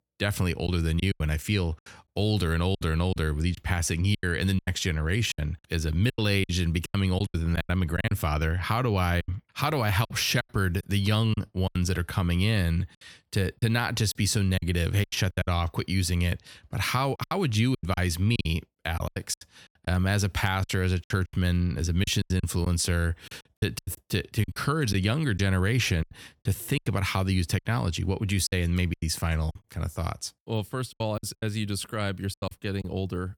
definitely older than you and I feel older and older and older with each passing year and the next generation as a middle-aged and becoming older than that i'm a grandfather how do i how do i help shepherd the young ones that are coming in to to not just be so negative hey shut that off quit using it but how how would you advise me alex um, as a pastor as a churchman as a missions influencer to, to, to, to encourage the younger generation to think about how they use technology what would you say and maybe these final kind of thoughts well first of all as, as you describe yourself getting older